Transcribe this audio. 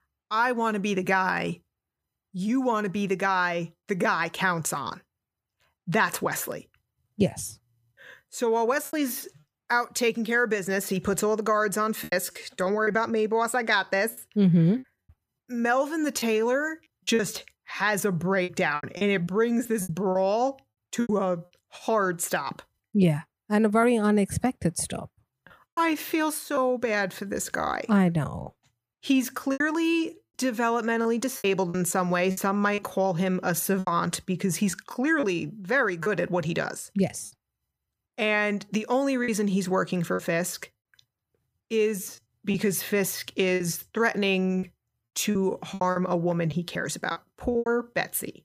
I want to be the guy. You want to be the guy the guy counts on. That's Wesley. Yes. So while Wesley's... Out taking care of business, he puts all the guards on Fisk. Don't worry about me, boss. I got this. Mm-hmm. Melvin the tailor just has a breakdown, and it brings this brawl to a hard stop. Yeah, and a very unexpected stop. I feel so bad for this guy. I know he's clearly developmentally disabled in some way. Some might call him a savant because he's clearly very good at what he does. Yes. And the only reason he's working for Fisk is because Fisk is threatening to harm a woman he cares about. Poor Betsy.